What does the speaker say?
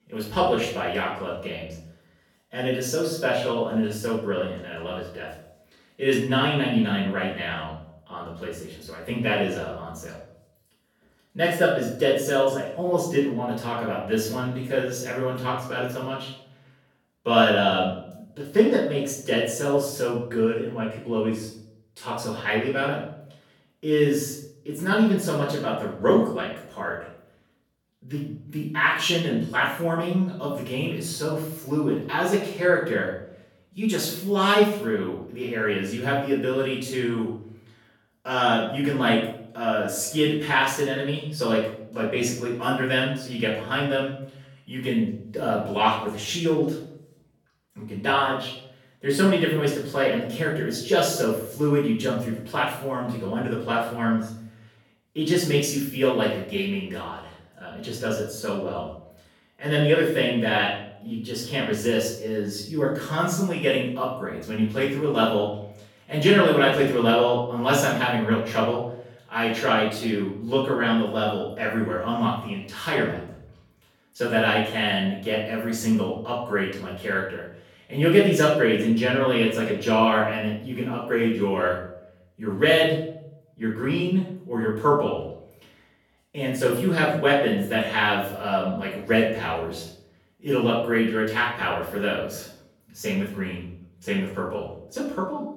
It was published by Yacht Club Games. And it is so special and it is so brilliant. And I love it to death. It is $9.99 right now on the PlayStation Store. I think that is uh, on sale. Next up is Dead Cells. I almost didn't want to talk about this one because everyone talks about it so much. But, um, the thing that makes dead cells so good and why people always talk so highly about it, is it's not even so much about the roguelike part. The, the action and platforming of the game is so fluid. As a character, you just fly through the areas. You have the ability to, uh, you can like uh, skid past an enemy, so like like basically under them, so you get behind them. you can uh, block with a shield. You can dodge. There's so many different ways to play, and the character is just so fluid. You jump through the platforms, you go under the platforms. It just makes you feel like a gaming god. Uh, it just does it so well. And then the other thing that you just can't resist is you are constantly getting upgrades when you play through a level. And generally, when I play through a level, unless I'm having real trouble, I try to look around the level everywhere, unlock the entire map so that I can get every single upgrade to my character and you'll get these upgrades and generally it's like a jar and it, you can upgrade your your red, your green, or your purple. And so if you have weapons that have um like red powers, it'll upgrade your attack power for those. Same with green, same with purple. Is it purple?